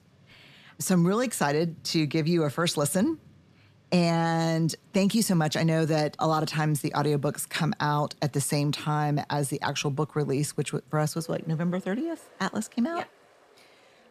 So I'm really excited to give you a first listen, and thank you so much. I know that a lot of times the audiobooks come out at the same time as the actual book release, which for us was like November 30th. Atlas came out. Yeah.